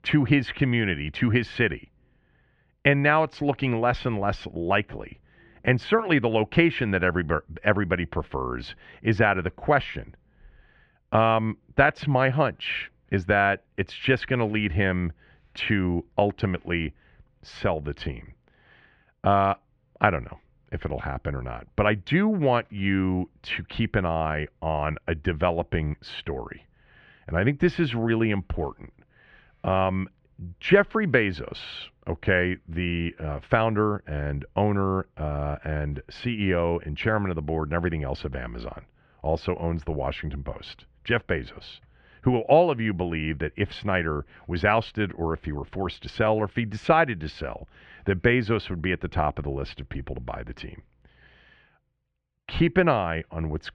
to his community, to his city. And now it's looking less and less likely. And certainly the location that everybody prefers is out of the question. Um, that's my hunch, is that it's just going to lead him to ultimately sell the team. Uh, I don't know. If it'll happen or not. But I do want you to keep an eye on a developing story. And I think this is really important. Um, Jeffrey Bezos, okay, the uh, founder and owner uh, and CEO and chairman of the board and everything else of Amazon, also owns the Washington Post. Jeff Bezos who will all of you believe that if Snyder was ousted or if he were forced to sell or if he decided to sell that Bezos would be at the top of the list of people to buy the team. Keep an eye on what's